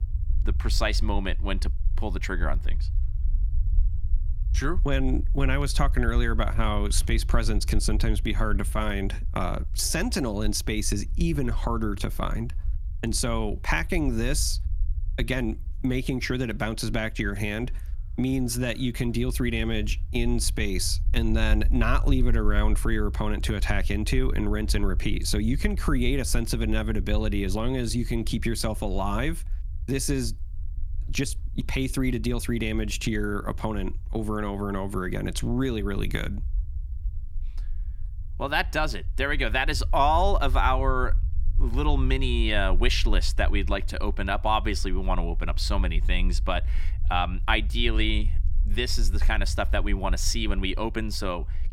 the precise moment when to pull the trigger on things. Sure. When when I was talking earlier about how space presence can sometimes be hard to find, uh, sentinel in space is even harder to find. And so, packing this again, making sure that it bounces back to your hand means that you can deal three damage in space and then not leave it around for your opponent to attack into and rinse and repeat so you can create a sense of inevitability as long as you can keep yourself alive this is just you pay three to deal three damage to your opponent over and over and over again it's really really good well that does it there we go that is all of our Little mini uh, wish list that we'd like to open up. Obviously, we want to open up so many things, but um, ideally, this is the kind of stuff that we want to see when we open. So, it